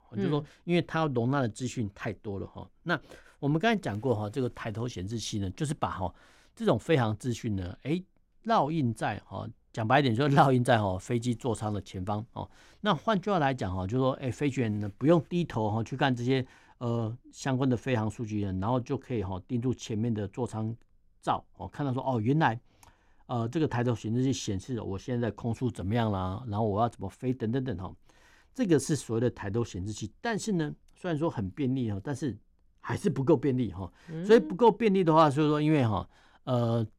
、就是、说因为它容纳的资讯太多了哈、嗯。那我们刚才讲过哈，这个抬头显示器呢，就是把哈这种飞行资讯呢，诶、欸，烙印在哈讲白一点是烙印在哈飞机座舱的前方哦、嗯。那换句话来讲哈，就是、说诶、欸，飞行员呢不用低头哈去看这些呃相关的飞行数据，然后就可以哈盯住前面的座舱照，哦，看到说哦原来。呃，这个抬头显示器显示我现在的空速怎么样啦、啊，然后我要怎么飞等等等、哦、这个是所谓的抬头显示器。但是呢，虽然说很便利哈、哦，但是还是不够便利哈、哦嗯。所以不够便利的话，就是说因为哈、哦，呃